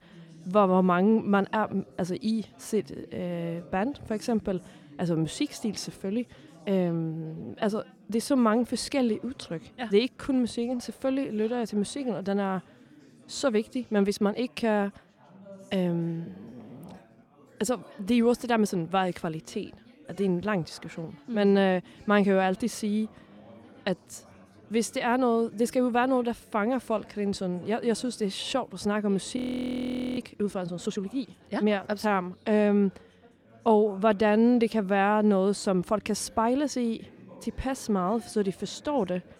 hvor mange man er altså, i sit øh, band, for eksempel. Altså, musikstil selvfølgelig. Øh, altså, det er så mange forskellige udtryk. Ja. Det er ikke kun musikken. Selvfølgelig lytter jeg til musikken, og den er så vigtig. Men hvis man ikke kan... Øh, altså, det er jo også det der med sådan hvad er kvalitet det er en lang diskussion, mm. men øh, man kan jo altid sige, at hvis det er noget, det skal jo være noget, der fanger folk. Kring sådan, jeg, jeg synes, det er sjovt at snakke om musik ud fra en sociologi ja, mere. Term. Øhm, og hvordan det kan være noget, som folk kan spejle sig i pas meget, så de forstår det,